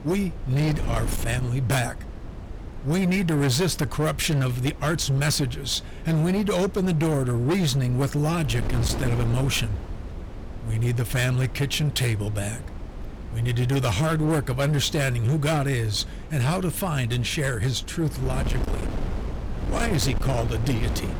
We need our family back. We need to resist the corruption of the arts messages, and we need to open the door to reasoning with logic instead of emotion. We need the family kitchen table back. We need to do the hard work of understanding who God is and how to find and share His truth logically. Why is He called a deity?